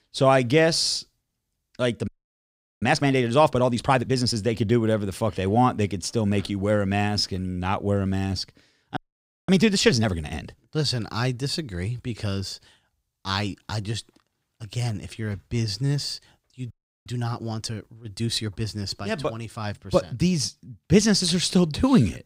So I guess. Like the mask mandate is off, but all these private businesses they could do whatever the fuck they want. they could still make you wear a mask and not wear a mask. I mean, dude, this shit is never gonna end. Listen, I disagree because i I just again, if you're a business, you do not want to reduce your business by twenty five percent these businesses are still doing it